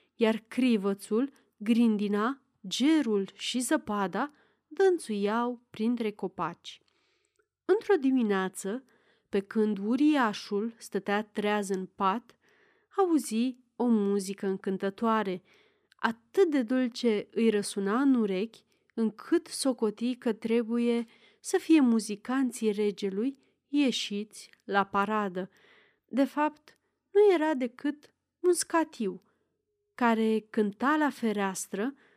iar crivățul, grindina, gerul și zăpada dânțuiau printre copaci. Într-o dimineață, pe când uriașul stătea treaz în pat, auzi o muzică încântătoare, atât de dulce îi răsuna în urechi, încât socotii că trebuie să fie muzicanții regelui ieșiți la paradă. De fapt, nu era decât un scatiu, care cânta la fereastră,